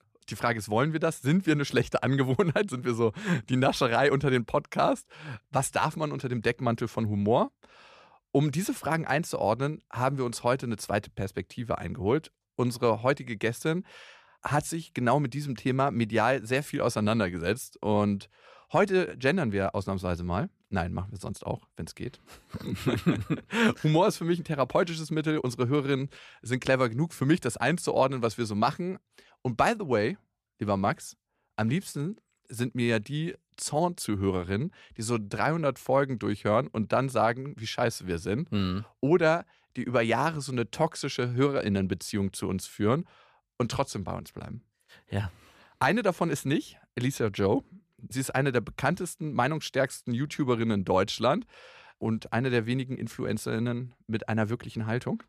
Die Frage ist, wollen wir das? Sind wir eine schlechte Angewohnheit? Sind wir so die Nascherei unter dem Podcast? Was darf man unter dem Deckmantel von Humor? Um diese Fragen einzuordnen, haben wir uns heute eine zweite Perspektive eingeholt. Unsere heutige Gästin hat sich genau mit diesem Thema medial sehr viel auseinandergesetzt und Heute gendern wir ausnahmsweise mal. Nein, machen wir sonst auch, wenn es geht. Humor ist für mich ein therapeutisches Mittel. Unsere Hörerinnen sind clever genug für mich das einzuordnen, was wir so machen. Und by the way, lieber Max, am liebsten sind mir ja die Zornzuhörerinnen, die so 300 Folgen durchhören und dann sagen, wie scheiße wir sind, mhm. oder die über Jahre so eine toxische Hörerinnenbeziehung zu uns führen und trotzdem bei uns bleiben. Ja. Eine davon ist nicht Elisa Joe. Sie ist eine der bekanntesten, meinungsstärksten YouTuberinnen in Deutschland und eine der wenigen Influencerinnen mit einer wirklichen Haltung.